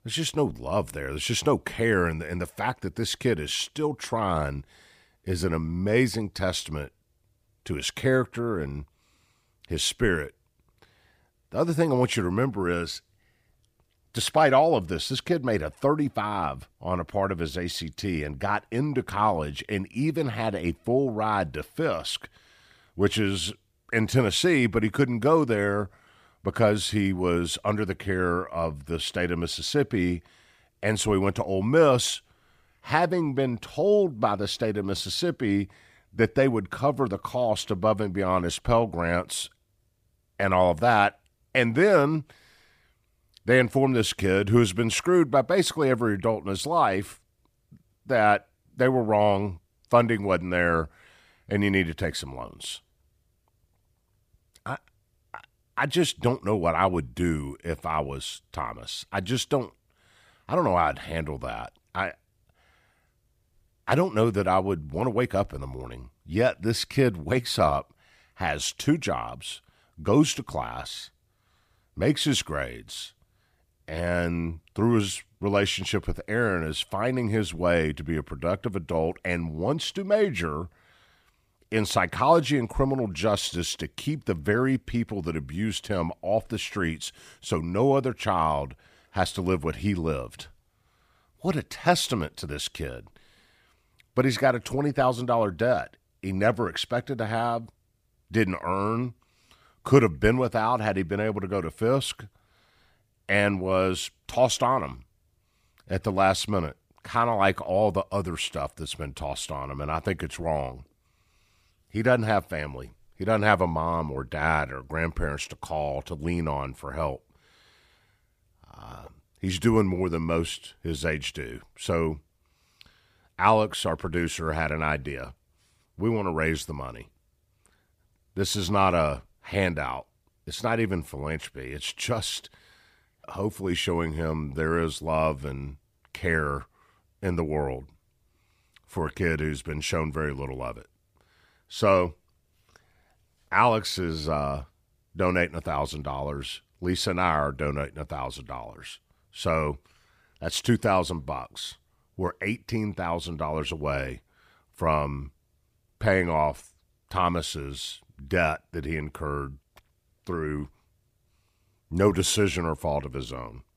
There's just no love there. There's just no care. And in the, in the fact that this kid is still trying – is an amazing testament to his character and his spirit. The other thing I want you to remember is, despite all of this, this kid made a 35 on a part of his ACT and got into college and even had a full ride to Fisk, which is in Tennessee, but he couldn't go there because he was under the care of the state of Mississippi. And so he went to Ole Miss having been told by the state of Mississippi that they would cover the cost above and beyond his Pell grants and all of that. And then they informed this kid who has been screwed by basically every adult in his life that they were wrong. Funding wasn't there and you need to take some loans. I, I just don't know what I would do if I was Thomas. I just don't, I don't know how I'd handle that. I, I don't know that I would want to wake up in the morning. Yet this kid wakes up, has two jobs, goes to class, makes his grades, and through his relationship with Aaron, is finding his way to be a productive adult and wants to major in psychology and criminal justice to keep the very people that abused him off the streets so no other child has to live what he lived. What a testament to this kid. But he's got a $20,000 debt he never expected to have, didn't earn, could have been without had he been able to go to Fisk, and was tossed on him at the last minute, kind of like all the other stuff that's been tossed on him. And I think it's wrong. He doesn't have family, he doesn't have a mom or dad or grandparents to call to lean on for help. Uh, he's doing more than most his age do. So. Alex, our producer, had an idea. We want to raise the money. This is not a handout. It's not even philanthropy. It's just hopefully showing him there is love and care in the world for a kid who's been shown very little of it. So, Alex is uh, donating $1,000. Lisa and I are donating $1,000. So, that's 2000 bucks. We're $18,000 away from paying off Thomas's debt that he incurred through no decision or fault of his own.